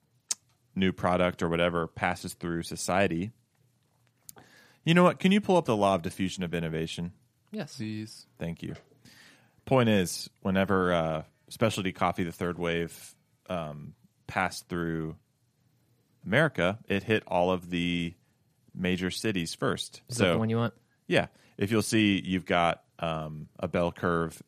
new product or whatever passes through society you know what can you pull up the law of diffusion of innovation yes please thank you point is whenever uh, specialty coffee the third wave um, passed through america it hit all of the major cities first is so when you want yeah if you'll see you've got um, a bell curve